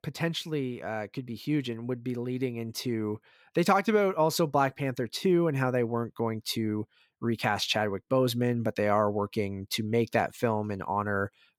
potentially uh could be huge and would be leading into they talked about also black panther 2 and how they weren't going to recast chadwick boseman but they are working to make that film and honor